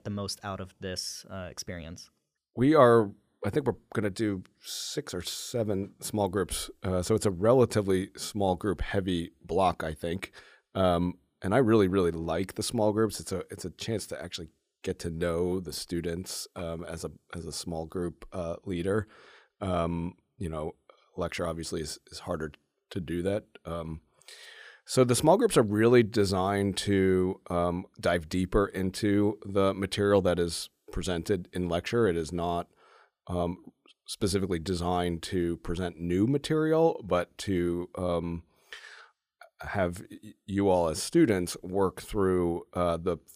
the most out of this uh, experience we are. I think we're going to do six or seven small groups. Uh, so it's a relatively small group, heavy block. I think, um, and I really, really like the small groups. It's a it's a chance to actually get to know the students um, as a as a small group uh, leader. Um, you know, lecture obviously is, is harder to do that. Um, so the small groups are really designed to um, dive deeper into the material that is presented in lecture. It is not um, specifically designed to present new material, but to um, have you all as students work through uh, the